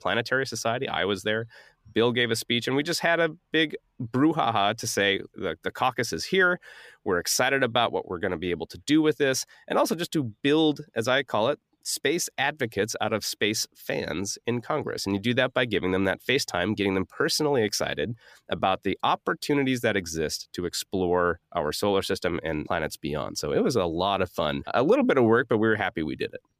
Society. I was there. Bill gave a speech, and we just had a big bruhaha to say the, the caucus is here. We're excited about what we're going to be able to do with this, and also just to build, as I call it. Space advocates out of space fans in Congress. And you do that by giving them that FaceTime, getting them personally excited about the opportunities that exist to explore our solar system and planets beyond. So it was a lot of fun, a little bit of work, but we were happy we did it.